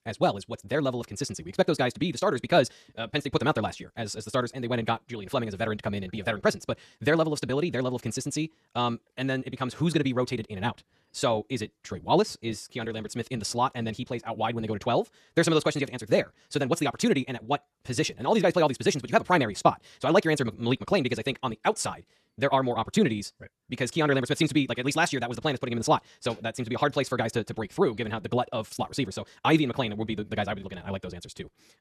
as well as what's their level of consistency. We expect those guys to be the starters because uh Penn State put them out there last year as as the starters and they went and got Julian Fleming as a veteran to come in and be a veteran presence, but their level of stability, their level of consistency um, and then it becomes who's going to be rotated in and out. So, is it Trey Wallace is Keander Lambert Smith in the slot and then he plays out wide when they go to 12. there are some of those questions you have to answer there so then what's the opportunity and at what position and all these guys play all these positions but you have a primary spot so I like your answer M- Malik McLean, because I think on the outside there are more opportunities right. Because Keandre Lambert Smith seems to be like at least last year that was the plan is putting him in the slot, so that seems to be a hard place for guys to, to break through given how the glut of slot receivers. So Ivy and McLean would be the, the guys I would be looking at. I like those answers too.